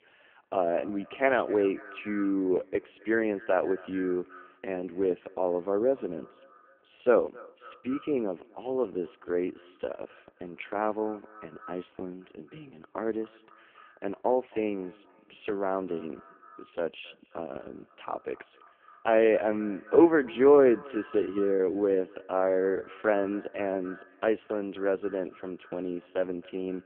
Uh, and we cannot wait to experience that with you and with all of our residents. So speaking of all of this great stuff and travel and Iceland and being an artist, and all things surrounding such um, topics, I am overjoyed to sit here with our friends and Iceland resident from 2017,